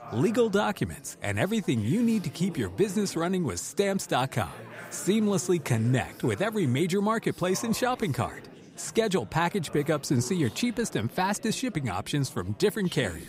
legal documents, and everything you need to keep your business running with Stamps.com seamlessly connect with every major marketplace and shopping cart. Schedule package pickups and see your cheapest and fastest shipping options from different